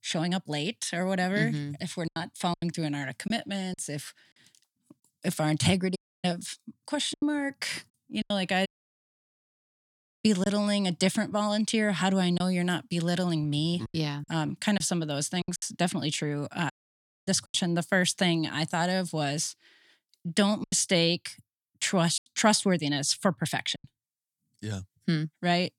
showing up late or whatever mm-hmm. if we're not following through on our commitments if if our integrity kind of question mark you know, like I, belittling a different volunteer. How do I know you're not belittling me? Mm. Yeah. Um, kind of some of those things. Definitely true. Uh, this question, the first thing I thought of was don't mistake trust trustworthiness for perfection. Yeah. Hmm. Right.